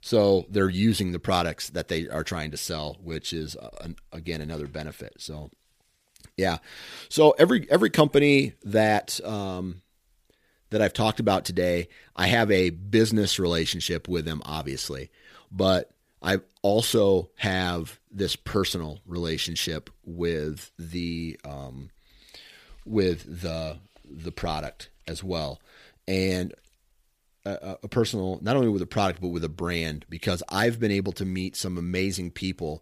So they're using the products that they are trying to sell, which is uh, an, again another benefit. So, yeah. So every every company that um, that I've talked about today, I have a business relationship with them, obviously, but I also have this personal relationship with the um, with the the product as well, and. A, a personal, not only with a product but with a brand, because I've been able to meet some amazing people